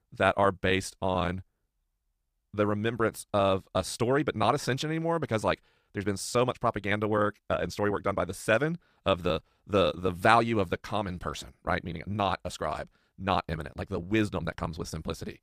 that are based on the remembrance of a story, but not ascension anymore, because like there's been so much propaganda work uh, and story work done by the seven of the, the the value of the common person, right? Meaning not a scribe, not eminent, like the wisdom that comes with simplicity,